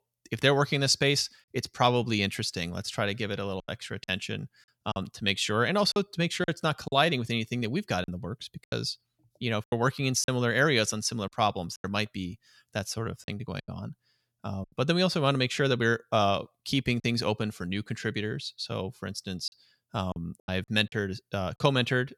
if they're working in this space it's probably interesting let's try to give it a little extra attention um, to make sure and also to make sure it's not colliding with anything that we've got in the works because you know if we're working in similar areas on similar problems there might be that sort of thing going on um, but then we also want to make sure that we're uh, keeping things open for new contributors so for instance um, i've mentored uh, co-mentored